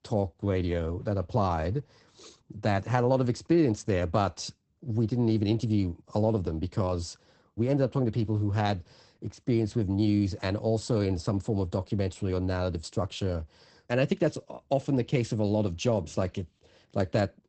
talk radio that applied that had a lot of experience there but we didn't even interview a lot of them because we ended up talking to people who had experience with news and also in some form of documentary or narrative structure and i think that's often the case of a lot of jobs like it like that,